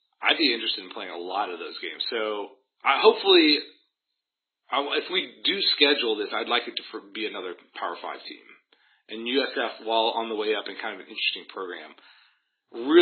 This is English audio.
i'd be interested in playing a lot of those games so I hopefully I, if we do schedule this i'd like it to be another power five team and usf while on the way up and kind of an interesting program